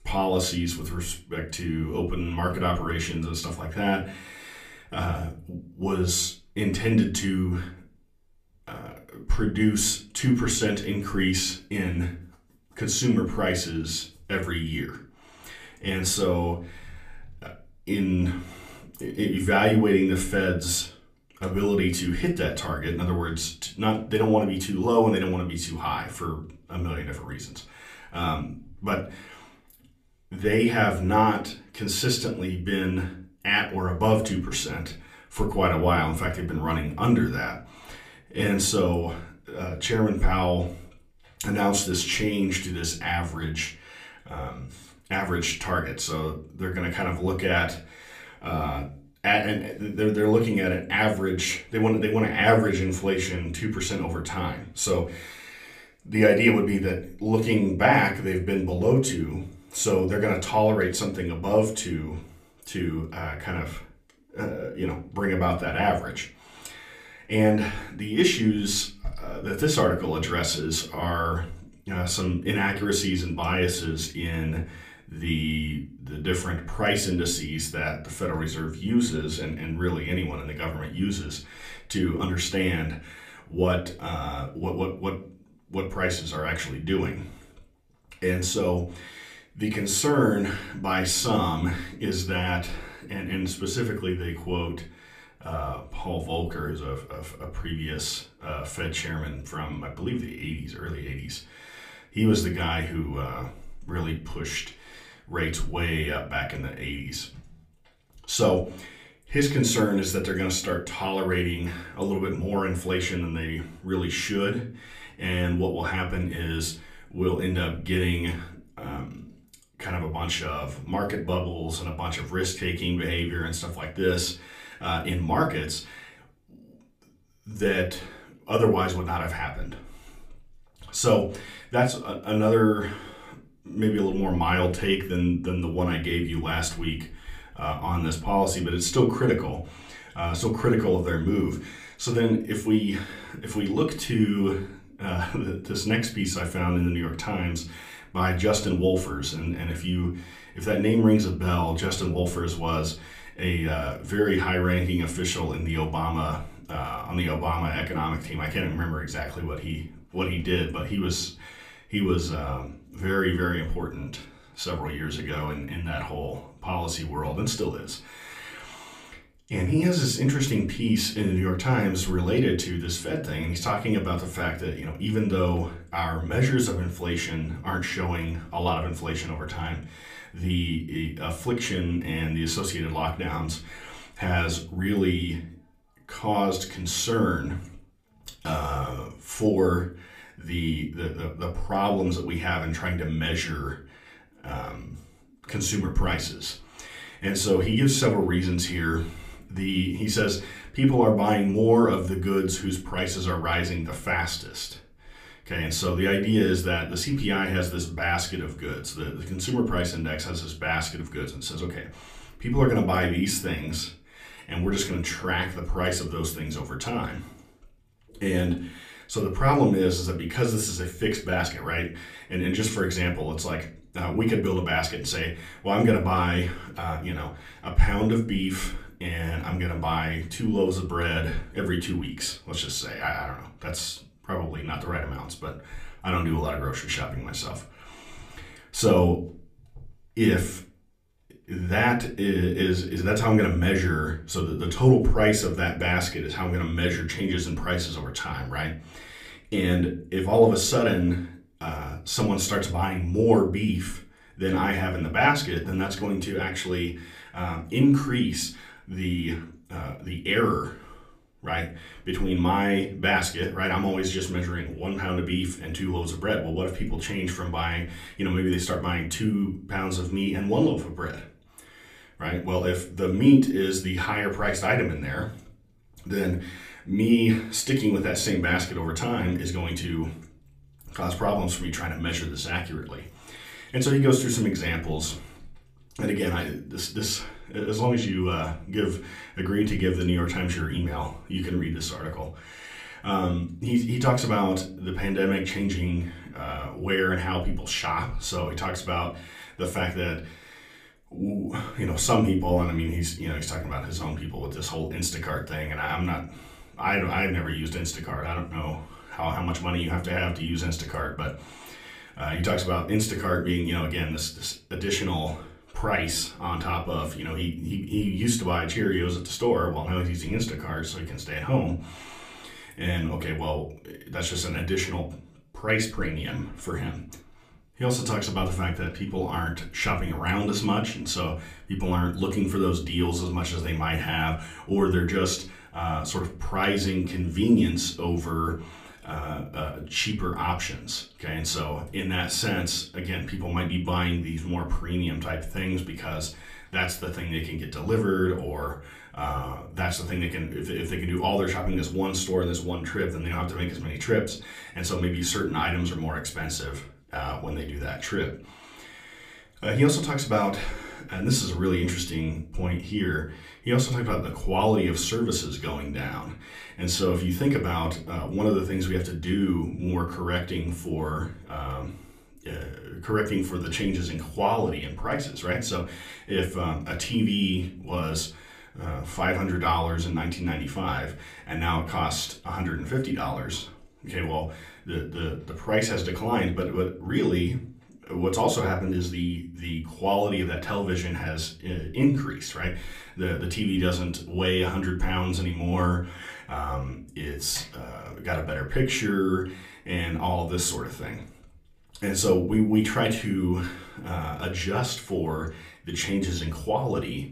policies with respect to open market operations and stuff like that uh, was intended to uh, produce two percent increase in consumer prices every year and so in evaluating the fed's Ability to hit that target. In other words, not they don't want to be too low and they don't want to be too high for a million different reasons. Um, but they have not consistently been at or above two percent for quite a while. In fact, they've been running under that. And so, uh, Chairman Powell announced this change to this average um, average target. So they're going to kind of look at. Uh, and they're, they're looking at an average. They want they want to average inflation two percent over time. So, the idea would be that looking back, they've been below two. So they're going to tolerate something above two, to uh, kind of uh, you know bring about that average. And the issues uh, that this article addresses are uh, some inaccuracies and biases in the, the different price indices that the federal reserve uses and, and really anyone in the government uses to understand what, uh, what, what, what, what prices are actually doing. And so the concern by some is that, and, and specifically they quote, uh, Paul Volcker who's a, a, a previous, uh, fed chairman from, I believe the eighties, early eighties. He was the guy who, uh, Really pushed rates way up back in the 80s. So, his concern is that they're going to start tolerating a little bit more inflation than they really should. And what will happen is we'll end up getting um, kind of a bunch of market bubbles and a bunch of risk taking behavior and stuff like this uh, in markets that otherwise would not have happened. So, that's a- another. Maybe a little more mild take than than the one I gave you last week uh, on this policy, but it 's still critical uh, so critical of their move so then if we if we look to uh, this next piece I found in the New York Times by justin wolfers and, and if you if that name rings a bell, Justin Wolfers was a uh, very high ranking official in the obama uh, on the obama economic team i can 't remember exactly what he what he did, but he was he was um, very, very important several years ago in, in that whole policy world and still is. And he has this interesting piece in the New York Times related to this Fed thing. And he's talking about the fact that, you know, even though our measures of inflation aren't showing a lot of inflation over time, the, the affliction and the associated lockdowns has really caused concern uh, for. The the the problems that we have in trying to measure um, consumer prices, and so he gives several reasons here. The he says people are buying more of the goods whose prices are rising the fastest. Okay, and so the idea is that the CPI has this basket of goods. The the consumer price index has this basket of goods and it says, okay, people are going to buy these things, and we're just going to track the price of those things over time, and so the problem is, is that because this is a fixed basket right and, and just for example it's like uh, we could build a basket and say well i'm going to buy uh, you know a pound of beef and i'm going to buy two loaves of bread every two weeks let's just say I, I don't know that's probably not the right amounts but i don't do a lot of grocery shopping myself so if that is, is is that's how I'm going to measure. So the, the total price of that basket is how I'm going to measure changes in prices over time, right? And if all of a sudden uh, someone starts buying more beef than I have in the basket, then that's going to actually uh, increase the uh, the error, right? Between my basket, right? I'm always just measuring one pound of beef and two loaves of bread. Well, what if people change from buying? You know, maybe they start buying two pounds of meat and one loaf of bread. Right. Well, if the meat is the higher priced item in there, then me sticking with that same basket over time is going to cause problems for me trying to measure this accurately. And so he goes through some examples. And again, I this, this as long as you uh, give, agree to give the New York Times your email, you can read this article. Um, he, he talks about the pandemic changing uh, where and how people shop. So he talks about the fact that you know some people and I mean he's you know he's talking about his own people with this whole instacart thing and I'm not I've, I've never used instacart I don't know how, how much money you have to have to use instacart but uh, he talks about instacart being you know again this this additional price on top of you know he, he he used to buy Cheerios at the store well now he's using instacart so he can stay at home and okay well that's just an additional price premium for him he also talks about the fact that people aren't shopping around as much and so people aren't looking for those deals as much as they might have or they're just uh, sort of prizing convenience over uh, uh, cheaper options okay and so in that sense again people might be buying these more premium type things because that's the thing they can get delivered or uh, that's the thing they can if, if they can do all their shopping in this one store in this one trip then they don't have to make as many trips and so maybe certain items are more expensive uh, when they do that trip, uh, he also talks about, and this is a really interesting point here. He also talked about the quality of services going down, and so if you think about uh, one of the things we have to do more correcting for um, uh, correcting for the changes in quality and prices, right? So, if um, a TV was uh, five hundred dollars in nineteen ninety five, and now it costs one hundred and fifty dollars, okay, well. The, the, the price has declined, but but really, what's also happened is the the quality of that television has increased, right? The the TV doesn't weigh hundred pounds anymore. Um, it's uh, got a better picture and all of this sort of thing. And so we we try to uh, adjust for the changes in quality